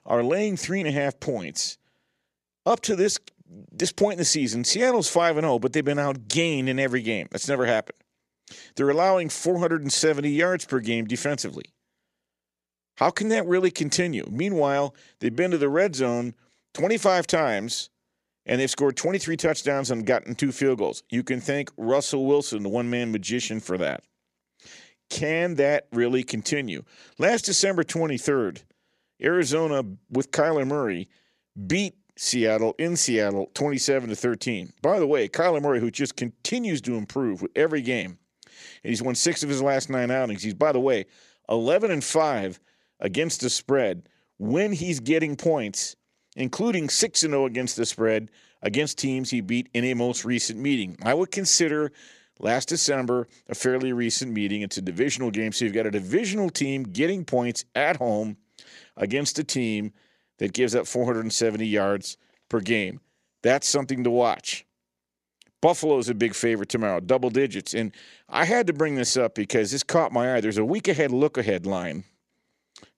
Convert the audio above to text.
are laying three and a half points up to this this point in the season. Seattle's five and zero, but they've been out outgained in every game. That's never happened. They're allowing four hundred and seventy yards per game defensively. How can that really continue? Meanwhile, they've been to the red zone twenty five times and they've scored 23 touchdowns and gotten two field goals. you can thank russell wilson, the one-man magician, for that. can that really continue? last december 23rd, arizona, with kyler murray, beat seattle in seattle, 27 to 13. by the way, kyler murray, who just continues to improve with every game. And he's won six of his last nine outings. he's, by the way, 11 and five against the spread when he's getting points. Including 6 0 against the spread against teams he beat in a most recent meeting. I would consider last December a fairly recent meeting. It's a divisional game. So you've got a divisional team getting points at home against a team that gives up 470 yards per game. That's something to watch. Buffalo's a big favorite tomorrow, double digits. And I had to bring this up because this caught my eye. There's a week ahead look ahead line.